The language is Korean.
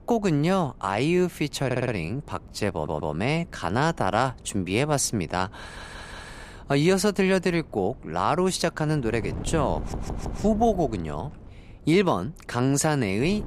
곡은요 아이유 피처링 박재범의 가나다라 준비해봤습니다. 이어서 들려드릴 곡 라로 시작하는 노래겠죠 후보곡은요. 1번 강산의의